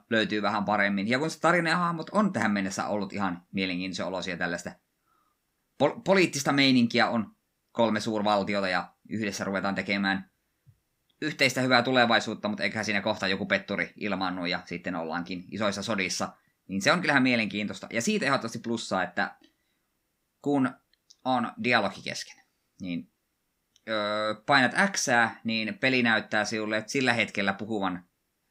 löytyy vähän paremmin, ja kun se tarinahan, mutta on tähän mennessä ollut ihan mielenkiintoisia tällaista Pol- poliittista meininkiä on kolme suurvaltiota, ja yhdessä ruvetaan tekemään, yhteistä hyvää tulevaisuutta, mutta eiköhän siinä kohta joku petturi ilmannu ja sitten ollaankin isoissa sodissa. Niin se on kyllähän mielenkiintoista. Ja siitä ehdottomasti plussaa, että kun on dialogi kesken, niin painat X, niin peli näyttää sinulle että sillä hetkellä puhuvan